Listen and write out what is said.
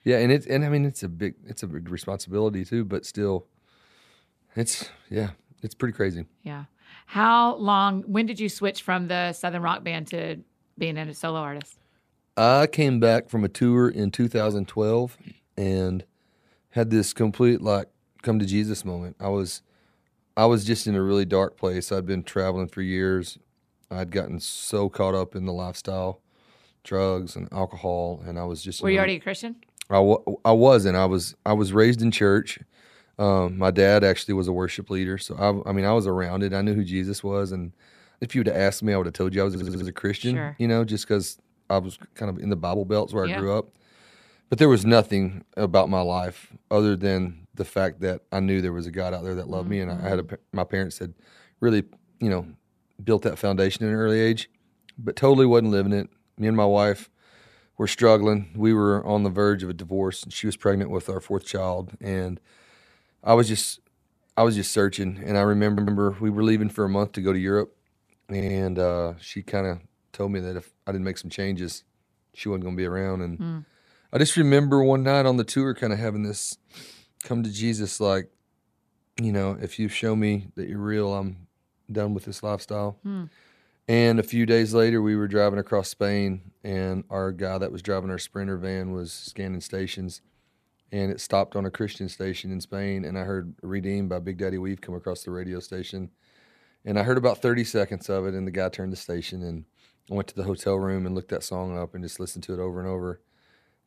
Yeah, and it's and I mean it's a big it's a big responsibility too, but still, it's yeah, it's pretty crazy. Yeah, how long? When did you switch from the Southern Rock band to being a solo artist? I came back from a tour in 2012 and had this complete like come to Jesus moment. I was. I was just in a really dark place. I'd been traveling for years. I'd gotten so caught up in the lifestyle, drugs and alcohol. And I was just. You Were know, you already I, a Christian? I, I wasn't. I was I was raised in church. Um, my dad actually was a worship leader. So, I, I mean, I was around it. I knew who Jesus was. And if you would have asked me, I would have told you I was a Christian, sure. you know, just because I was kind of in the Bible belts where yep. I grew up. But there was nothing about my life other than. The fact that I knew there was a God out there that loved mm-hmm. me, and I had a, my parents had really, you know, built that foundation in an early age, but totally wasn't living it. Me and my wife were struggling; we were on the verge of a divorce, and she was pregnant with our fourth child. And I was just, I was just searching. And I remember we were leaving for a month to go to Europe, and uh, she kind of told me that if I didn't make some changes, she wasn't going to be around. And mm. I just remember one night on the tour, kind of having this. Come to Jesus, like, you know, if you show me that you're real, I'm done with this lifestyle. Mm. And a few days later, we were driving across Spain, and our guy that was driving our Sprinter van was scanning stations, and it stopped on a Christian station in Spain. And I heard Redeemed by Big Daddy Weave come across the radio station, and I heard about 30 seconds of it. And the guy turned the station, and I went to the hotel room and looked that song up and just listened to it over and over.